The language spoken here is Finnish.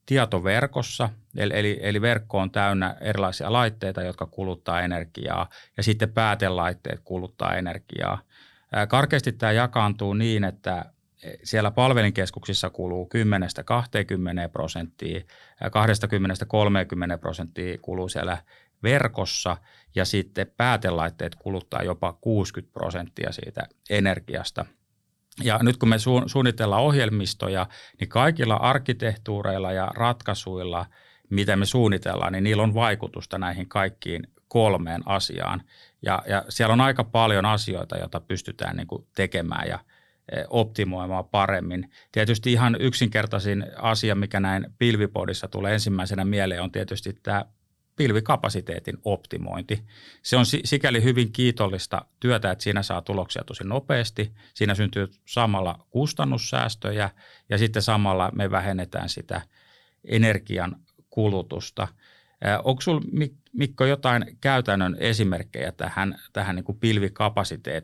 tietoverkossa, eli, eli verkko on täynnä erilaisia laitteita, jotka kuluttaa energiaa ja sitten päätelaitteet kuluttaa energiaa. Karkeasti tämä jakaantuu niin, että siellä palvelinkeskuksissa kuluu 10-20 prosenttia, 20-30 prosenttia kuluu siellä verkossa ja sitten päätelaitteet kuluttaa jopa 60 prosenttia siitä energiasta. Ja nyt kun me suunnitellaan ohjelmistoja, niin kaikilla arkkitehtuureilla ja ratkaisuilla, mitä me suunnitellaan, niin niillä on vaikutusta näihin kaikkiin kolmeen asiaan. Ja, ja Siellä on aika paljon asioita, joita pystytään niin tekemään ja optimoimaan paremmin. Tietysti ihan yksinkertaisin asia, mikä näin pilvipodissa tulee ensimmäisenä mieleen, on tietysti tämä pilvikapasiteetin optimointi. Se on sikäli hyvin kiitollista työtä, että siinä saa tuloksia tosi nopeasti. Siinä syntyy samalla kustannussäästöjä ja sitten samalla me vähennetään sitä energian kulutusta. Onko sinulla Mikko jotain käytännön esimerkkejä tähän, tähän niin kuin